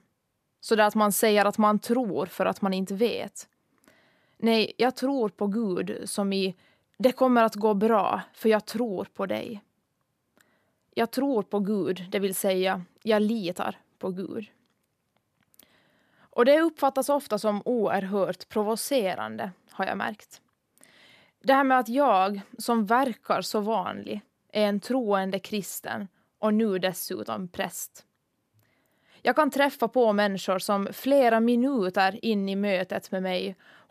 Sådär att man säger att man tror för att man inte vet. Nej, jag tror på Gud som i det kommer att gå bra, för jag tror på dig. Jag tror på Gud, det vill säga, jag litar på Gud. Och det uppfattas ofta som oerhört provocerande, har jag märkt. Det här med att jag, som verkar så vanlig, är en troende kristen och nu dessutom präst. Jag kan träffa på människor som flera minuter in i mötet med mig